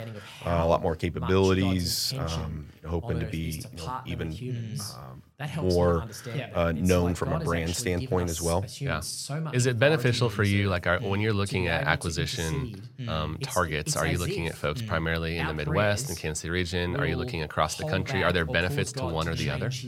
uh, a lot more capabilities, um, you know, hoping to be, you know, even um, more uh, known from a brand standpoint as well. yeah. is it beneficial for you, like, are, when you're looking at acquisition? Um, targets? Are you looking at folks primarily in the Midwest and Kansas City region? Are you looking across the country? Are there benefits to one or the other?